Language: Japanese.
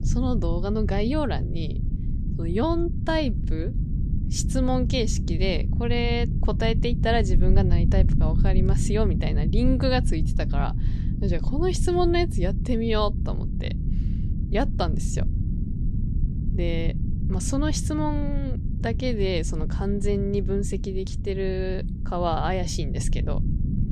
その動画の概要欄に、その4タイプ質問形式で、これ答えていったら自分が何タイプかわかりますよ、みたいなリンクがついてたから、じゃあこの質問のやつやってみようと思って、やったんですよ。で、まあ、その質問だけで、その完全に分析できてるかは怪しいんですけど